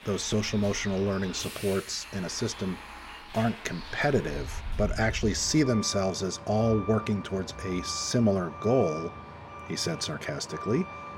those social emotional learning supports in a system aren't competitive, but actually see themselves as all working towards a similar goal, he said sarcastically,